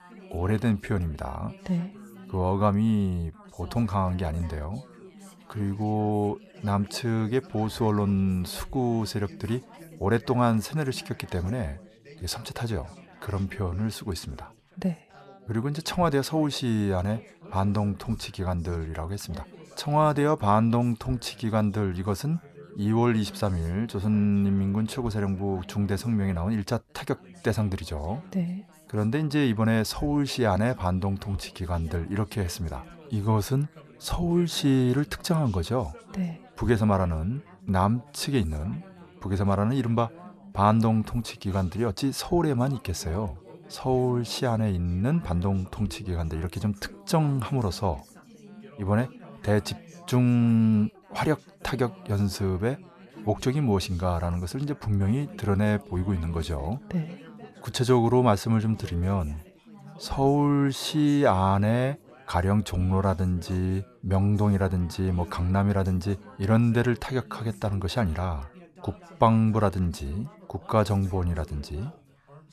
오래된 표현입니다. 네. 그 어감이 보통 강한 게 아닌데요. 그리고 남측의 보수 언론 수구 세력들이 오랫동안 세뇌를 시켰기 때문에 이게 섬찟하죠. 그런 표현을 쓰고 있습니다. 네. 그리고 이제 청와대와 서울시안의 반동통치기관들이라고 했습니다. 청와대와 반동통치기관들 이것은 2월 23일 조선인민군 최고세령부 중대성명이 나온 1차 타격 대상들이죠. 네. 그런데 이제 이번에 서울시 안에 반동통치기관들 이렇게 했습니다. 이것은 서울시를 특정한 거죠. 네. 북에서 말하는 남측에 있는 북에서 말하는 이른바 반동통치기관들이 어찌 서울에만 있겠어요. 서울시 안에 있는 반동통치기관들 이렇게 좀 특정함으로써 이번에 대집중 화력타격 연습의 목적이 무엇인가라는 것을 이제 분명히 드러내 보이고 있는 거죠. 네. 구체적으로 말씀을 좀 드리면 서울시 안에 가령 종로라든지 명동이라든지 뭐 강남이라든지 이런 데를 타격하겠다는 것이 아니라 국방부라든지 국가정보원이라든지